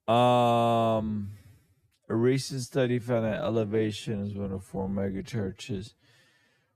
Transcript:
a recent study found that Elevation is one of four mega churches.